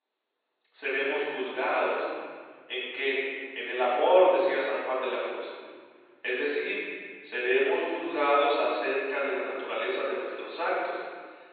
Seremos juzgados. En qué, en el amor, decía San Juan de la Cruz. Es decir, seremos juzgados acerca de la naturaleza de nuestros actos,